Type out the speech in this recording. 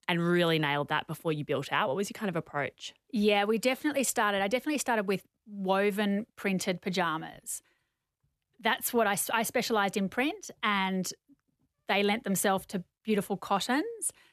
and really nailed that before you built out? What was your kind of approach? Yeah, we definitely started. I definitely started with woven printed pajamas. That's what I I specialized in print and they lent themselves to beautiful cottons